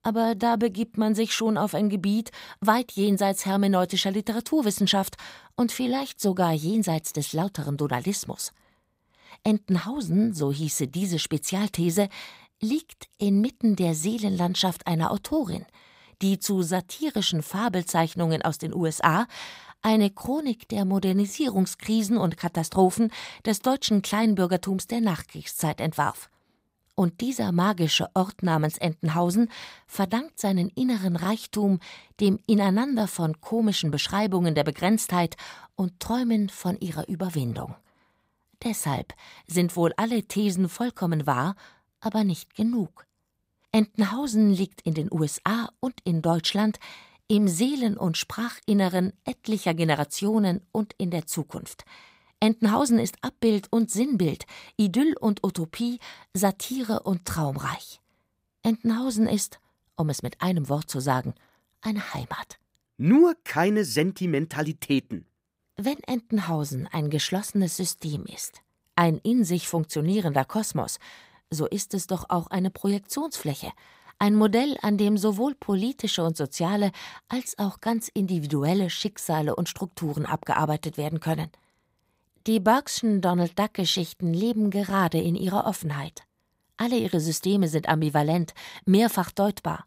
aber da begibt man sich schon auf ein Gebiet weit jenseits hermeneutischer Literaturwissenschaft und vielleicht sogar jenseits des lauteren Dodalismus. Entenhausen, so hieße diese Spezialthese, liegt inmitten der Seelenlandschaft einer Autorin die zu satirischen Fabelzeichnungen aus den USA eine Chronik der Modernisierungskrisen und Katastrophen des deutschen Kleinbürgertums der Nachkriegszeit entwarf. Und dieser magische Ort namens Entenhausen verdankt seinen inneren Reichtum dem Ineinander von komischen Beschreibungen der Begrenztheit und Träumen von ihrer Überwindung. Deshalb sind wohl alle Thesen vollkommen wahr, aber nicht genug. Entenhausen liegt in den USA und in Deutschland, im Seelen und Sprachinneren etlicher Generationen und in der Zukunft. Entenhausen ist Abbild und Sinnbild, Idyll und Utopie, Satire und Traumreich. Entenhausen ist, um es mit einem Wort zu sagen, eine Heimat. Nur keine Sentimentalitäten. Wenn Entenhausen ein geschlossenes System ist, ein in sich funktionierender Kosmos, so ist es doch auch eine Projektionsfläche, ein Modell, an dem sowohl politische und soziale als auch ganz individuelle Schicksale und Strukturen abgearbeitet werden können. Die Barkschen Donald Duck Geschichten leben gerade in ihrer Offenheit. Alle ihre Systeme sind ambivalent, mehrfach deutbar.